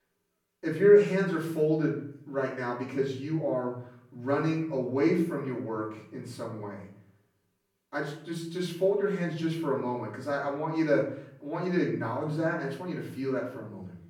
if your hands are folded right now because you are running away from your work in some way i just, just fold your hands just for a moment because I, I, I want you to acknowledge that and i just want you to feel that for a moment